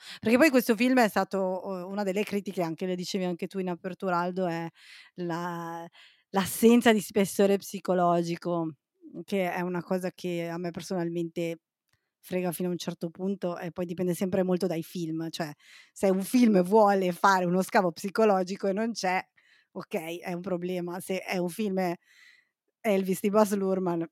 perché poi questo film è stato una delle critiche anche le dicevi anche tu in apertura aldo è la, l'assenza di spessore psicologico che è una cosa che a me personalmente frega fino a un certo punto e poi dipende sempre molto dai film cioè se un film vuole fare uno scavo psicologico e non c'è ok è un problema se è un film è Elvis di Bas Lurman